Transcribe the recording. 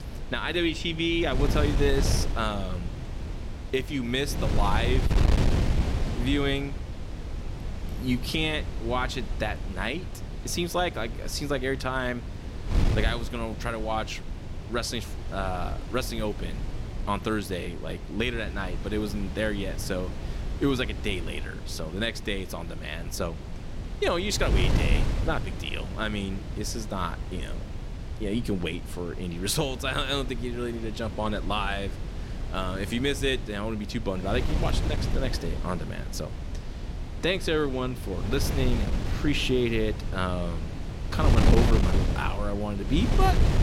Now, IWTV, I will tell you this. Um, if you miss the live viewing, you can't watch it that night, it seems like. like it seems like every time, like I was going to try to watch wrestling, uh, wrestling Open on Thursday, like later that night, but it wasn't there yet. So it was like a day later. So the next day, it's on demand. So, you know, you just got to wait a day. Not a big deal. I mean, this is not, you know, yeah, you can wait for any results. I don't think you really need to jump on it live. Uh, if you miss it, then I don't want to be too bummed about it. You can watch the next the next day on demand. So, thanks everyone for listening. I appreciate it. Um, kind of went over my little hour I wanted to be, but